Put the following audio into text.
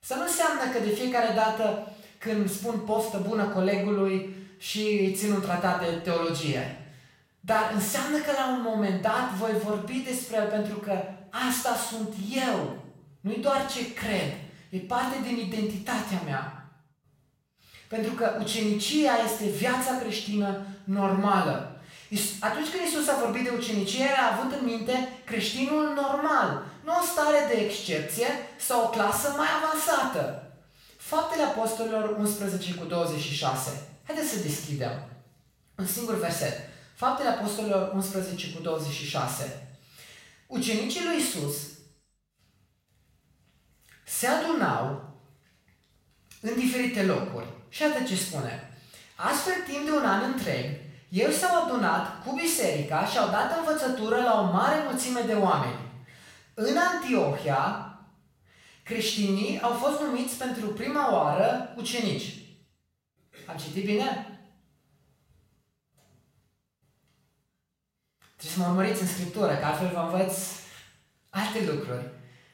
Să nu înseamnă că de fiecare dată când spun poftă bună colegului și îi țin un tratat de teologie. Dar înseamnă că la un moment dat voi vorbi despre el pentru că asta sunt eu. Nu-i doar ce cred. E parte din identitatea mea. Pentru că ucenicia este viața creștină normală. Atunci când Isus a vorbit de ucenicie, el a avut în minte creștinul normal, nu o stare de excepție sau o clasă mai avansată. Faptele Apostolilor 11 cu 26. Haideți să deschidem un singur verset. Faptele Apostolilor 11 cu 26. Ucenicii lui Isus se adunau în diferite locuri. Și atât ce spune. Astfel, timp de un an întreg, ei s-au adunat cu biserica și au dat învățătură la o mare mulțime de oameni. În Antiohia, creștinii au fost numiți pentru prima oară ucenici. Am citit bine? Trebuie să mă urmăriți în scriptură, că altfel vă învăț alte lucruri.